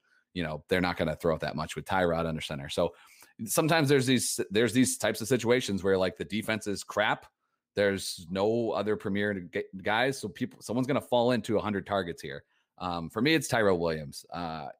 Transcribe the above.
you know they're not going to throw it that much with tyrod under center so sometimes there's these there's these types of situations where like the defense is crap there's no other premier to get guys so people someone's going to fall into 100 targets here um, for me it's tyrod williams uh,